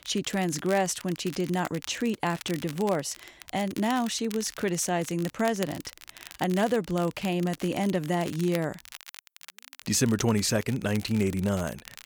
she transgressed when she did not retreat after divorce and now she was criticizing the president another blow came at the end of that year. december twenty second nineteen eighty